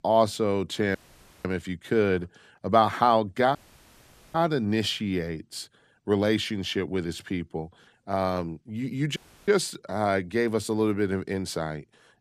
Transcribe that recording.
also, Tim, if you could. About how God initiates relationship with his people. Um, you, you just uh, gave us a little bit of insight